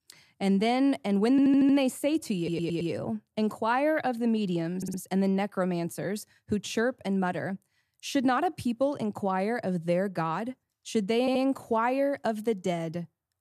And then, and when they say to you, inquire of the mediums and the necromancers who chirp and mutter, should not a people inquire of their God? Should they inquire of the dead